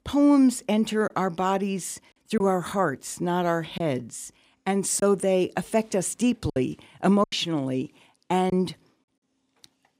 poems enter our bodies through our hearts, not our heads. And so they affect us deeply, emotionally, and